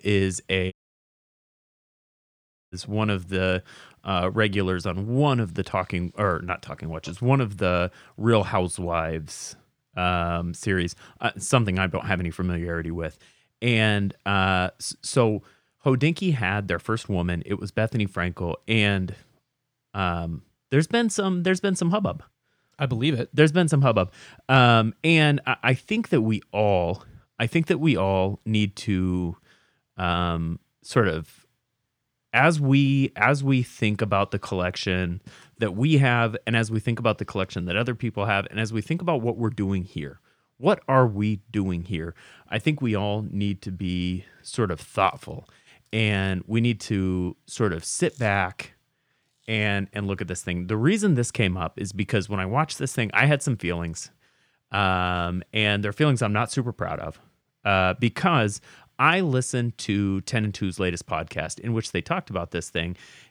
is a as one of the uh, regulars on one of the talking or not talking watches. One of the Real Housewives um, series. Uh, something I don't have any familiarity with. And uh, so Hodinki had their first woman. It was Bethany Frankel. And um, there's been some there's been some hubbub i believe it there's been some hubbub um, and I, I think that we all i think that we all need to um, sort of as we as we think about the collection that we have and as we think about the collection that other people have and as we think about what we're doing here what are we doing here i think we all need to be sort of thoughtful and we need to sort of sit back and And look at this thing. The reason this came up is because when I watched this thing, I had some feelings, um and they're feelings I'm not super proud of. uh, because I listened to Ten and 2's latest podcast in which they talked about this thing.